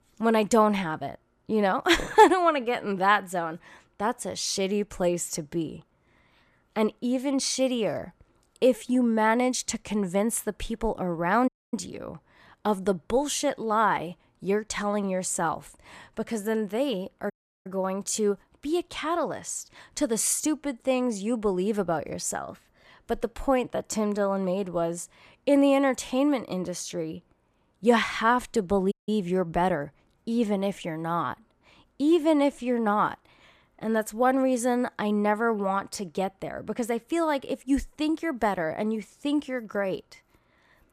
When I don't have it, you know? I don't wanna get in that zone. That's a shitty place to be. And even shittier if you manage to convince the people around you of the bullshit lie you're telling yourself, because then they are going to be a catalyst to the stupid things you believe about yourself. But the point that Tim Dillon made was in the entertainment industry, you have to believe you're better, even if you're not. Even if you're not. And that's one reason I never want to get there because I feel like if you think you're better and you think you're great,